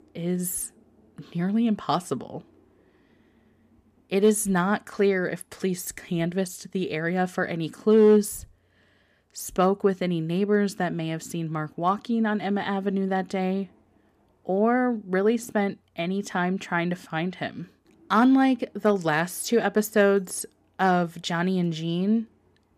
is nearly impossible. It is not clear if police canvassed the area for any clues, spoke with any neighbors that may have seen Mark walking on Emma Avenue that day or really spent any time trying to find him unlike the last two episodes of johnny and jean